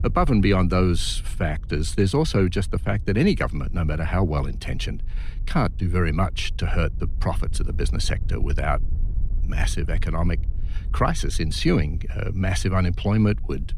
above and beyond those factors there's also just the fact that any government no matter how well intentioned can't do very much to hurt the profits of the business sector without massive economic Crisis ensuing. Uh, massive unemployment would